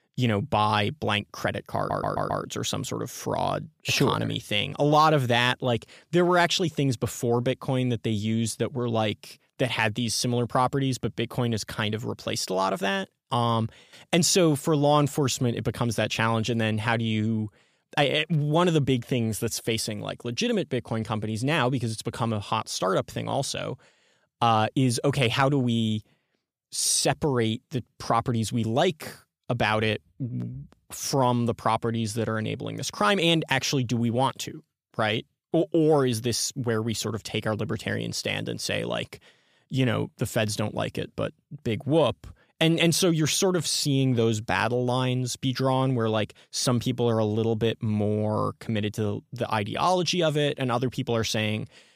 you know buy blank credit cards or some sort of fraud economy sure. thing a lot of that like there were actually things before bitcoin that they used that were like that had these similar properties but bitcoin has kind of replaced a lot of that um and so for law enforcement it becomes that challenge and then how do you I, one of the big things that's facing like legitimate Bitcoin companies now, because it's become a hot startup thing also, uh, is, okay, how do we separate the properties we like about it from the properties that are enabling this crime? And actually do we want to, right? Or, or is this where we sort of take our libertarian stand and say, like, you know, the feds don't like it, but big whoop. And, and so you're sort of seeing those battle lines be drawn where, like, some people are a little bit more committed to the ideology of it, and other people are saying,